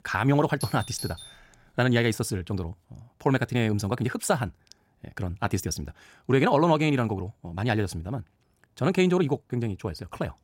가명으로 활동하는 아티스트다라는 이야기가 있었을 정도로 폴메카틴의 음성과 굉장히 흡사한 그런 아티스트였습니다. 우리에게는 언론 어게인이라는 곡으로 많이 알려졌습니다만, 저는 개인적으로 이곡 굉장히 좋아했어요. 클레어.